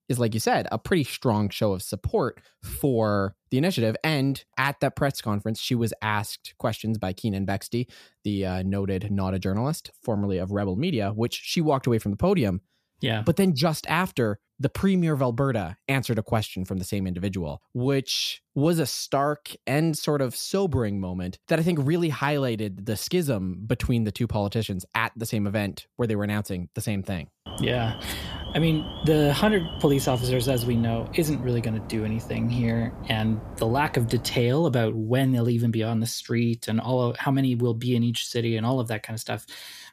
is, like you said, a pretty strong show of support for the initiative. And at that press conference, she was asked questions by Keenan Bexty, the uh, noted not a journalist, formerly of Rebel Media, which she walked away from the podium. Yeah. but then just after the Premier of Alberta answered a question from the same individual, which was a stark and sort of sobering moment that I think really highlighted the schism between the two politicians at the same event where they were announcing the same thing. Yeah. I mean, the 100 police officers as we know isn't really going to do anything here and the lack of detail about when they'll even be on the street and all how many will be in each city and all of that kind of stuff